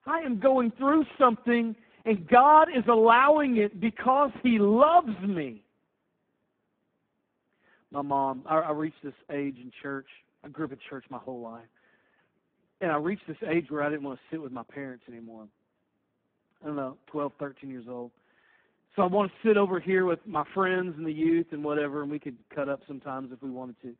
I am going through something, and God is allowing it because He loves me. My mom, I, I reached this age in church. I grew up in church my whole life. And I reached this age where I didn't want to sit with my parents anymore. I don't know, 12, 13 years old. So I want to sit over here with my friends and the youth and whatever, and we could cut up sometimes if we wanted to.